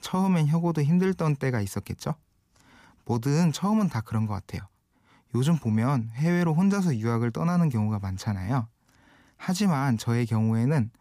처음엔 혀고도 힘들던 때가 있었겠죠? 뭐든 처음은 다 그런 것 같아요. 요즘 보면 해외로 혼자서 유학을 떠나는 경우가 많잖아요. 하지만 저의 경우에는